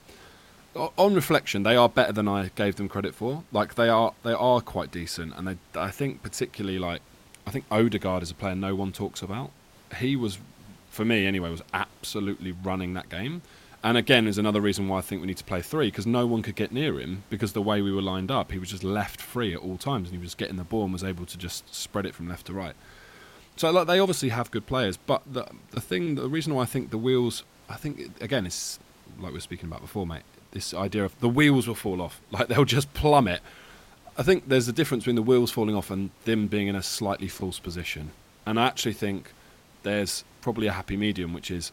o- on reflection they are better than I gave them credit for like they are they are quite decent and they, I think particularly like I think Odegaard is a player no one talks about. He was, for me anyway, was absolutely running that game. And again, is another reason why I think we need to play three because no one could get near him because the way we were lined up, he was just left free at all times, and he was just getting the ball and was able to just spread it from left to right. So, like they obviously have good players, but the the thing, the reason why I think the wheels, I think again, it's like we were speaking about before, mate. This idea of the wheels will fall off, like they'll just plummet. I think there's a difference between the wheels falling off and them being in a slightly false position. And I actually think there's probably a happy medium, which is